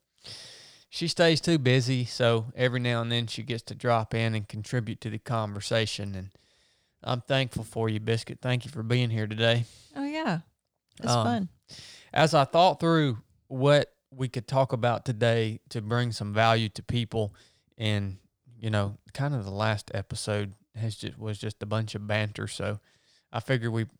She stays too busy, so every now and then she gets to drop in and contribute to the conversation. And I'm thankful for you, Biscuit. Thank you for being here today. Oh yeah, it's um, fun. As I thought through what we could talk about today to bring some value to people, and you know, kind of the last episode has just was just a bunch of banter. So I figured we